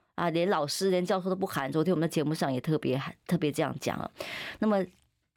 啊，连老师、连教授都不喊。昨天我们的节目上也特别特别这样讲了。那么，